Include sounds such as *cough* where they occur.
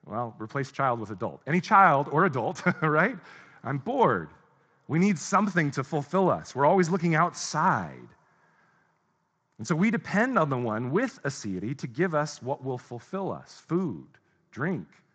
Well, replace child with adult. Any child or adult, *laughs* right? I'm bored. We need something to fulfill us, we're always looking outside and so we depend on the one with a city to give us what will fulfill us food drink